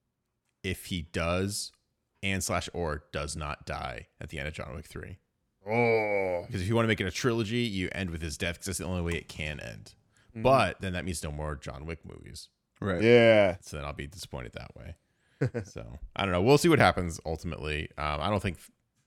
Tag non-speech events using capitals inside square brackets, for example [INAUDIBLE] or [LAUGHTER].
if he does and slash or does not die at the end of John Wick three. Oh because if you want to make it a trilogy, you end with his death because that's the only way it can end. Mm-hmm. But then that means no more John Wick movies. Right. Yeah. So then I'll be disappointed that way. [LAUGHS] so i don't know we'll see what happens ultimately um, i don't think